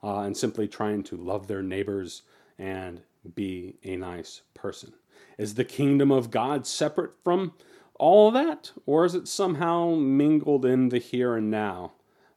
uh, and simply trying to love their neighbors and be a nice person? Is the kingdom of God separate from all of that? Or is it somehow mingled in the here and now?